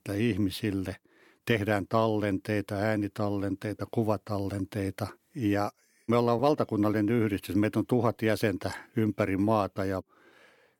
ihmisille – Tehdään tallenteita, äänitallenteita, kuvatallenteita ja me ollaan valtakunnallinen yhdistys. Meitä on tuhat jäsentä ympäri maata ja